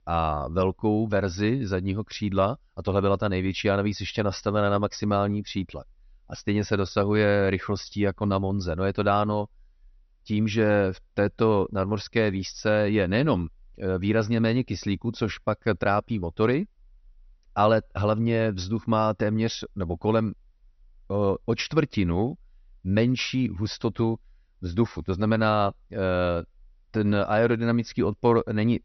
a velkou verzi zadního křídla a tohle byla ta největší a navíc ještě nastavená na maximální přítla. A stejně se dosahuje rychlostí jako na Monze. No je to dáno tím, že v této nadmorské výšce je nejenom Výrazně méně kyslíku, což pak trápí motory, ale hlavně vzduch má téměř nebo kolem o čtvrtinu menší hustotu vzduchu. To znamená, ten aerodynamický odpor není